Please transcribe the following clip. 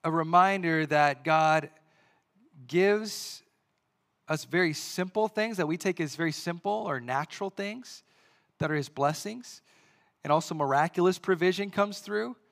a reminder that God gives us very simple things that we take as very simple or natural things that are His blessings. And also, miraculous provision comes through.